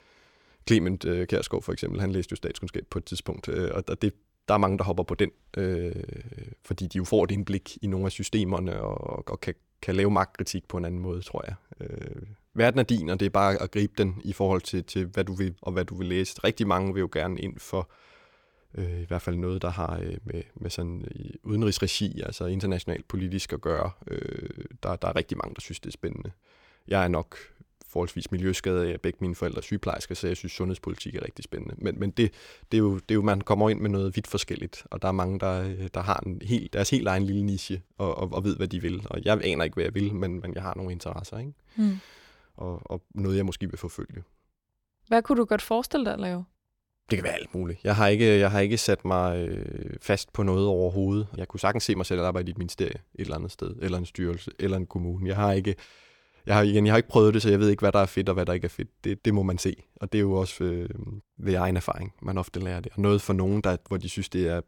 Clement Kærsgaard for eksempel, han læste jo statskundskab på et tidspunkt, øh, og det der er mange, der hopper på den, øh, fordi de jo får et indblik i nogle af systemerne og, og, og kan, kan lave magtkritik på en anden måde, tror jeg. Øh, verden er din, og det er bare at gribe den i forhold til, til, hvad du vil og hvad du vil læse. Rigtig mange vil jo gerne ind for øh, i hvert fald noget, der har øh, med, med sådan udenrigsregi, altså internationalt politisk at gøre. Øh, der, der er rigtig mange, der synes, det er spændende. Jeg er nok forholdsvis miljøskade af ja, begge mine forældre sygeplejerske, sygeplejersker, så jeg synes, at sundhedspolitik er rigtig spændende. Men, men det, det, er jo, det er jo, man kommer ind med noget vidt forskelligt, og der er mange, der, der har en helt, deres helt egen lille niche og, og, og, ved, hvad de vil. Og jeg aner ikke, hvad jeg vil, men, men jeg har nogle interesser, ikke? Hmm. Og, og, noget, jeg måske vil forfølge. Hvad kunne du godt forestille dig at lave? Det kan være alt muligt. Jeg har, ikke, jeg har ikke sat mig fast på noget overhovedet. Jeg kunne sagtens se mig selv arbejde i et ministerie et eller andet sted, eller en styrelse, eller en kommune. Jeg har ikke, jeg har, igen, jeg har ikke prøvet det, så jeg ved ikke, hvad der er fedt og hvad der ikke er fedt. Det, det må man se. Og det er jo også ved, ved egen erfaring man ofte lærer det. Og noget for nogen, der hvor de synes det er